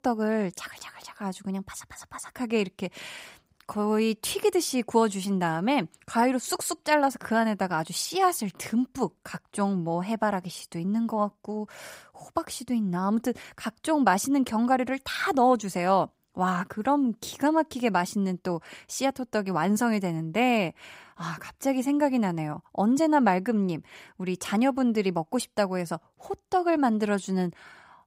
자글자글자글 아주 그냥 바삭바삭 파삭 바삭하게 파삭 이렇게 거의 튀기듯이 구워주신 다음에 가위로 쑥쑥 잘라서 그 안에다가 아주 씨앗을 듬뿍 각종 뭐 해바라기 씨도 있는 것 같고 호박 씨도 있나 아무튼 각종 맛있는 견과류를 다 넣어주세요. 와, 그럼 기가 막히게 맛있는 또 씨앗 호떡이 완성이 되는데, 아, 갑자기 생각이 나네요. 언제나 말금님, 우리 자녀분들이 먹고 싶다고 해서 호떡을 만들어주는